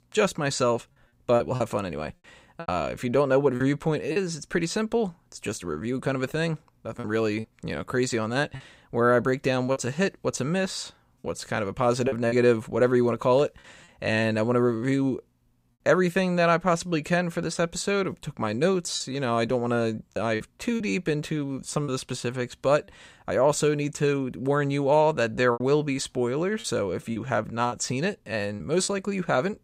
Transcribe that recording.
just myself, but we'll have fun anyway. Uh, if you don't know what a review point is, it's pretty simple it's just a review kind of a thing nothing really, you know, crazy on that where I break down what's a hit, what's a miss, what's kind of a positive negative, whatever you want to call it. And I want to review everything that I possibly can for this episode. I took my notes, you know, I don't want to dive too deep into some of the specifics, but I also need to warn you all that there will be spoilers. So if you have not seen it, and most likely you haven't